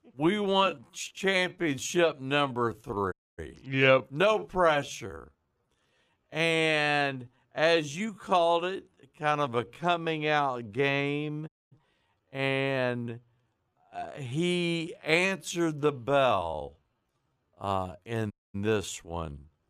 we want championship number three. Yep. No pressure. And as you called it, kind of a coming out game, and uh, he answered the bell uh, in this one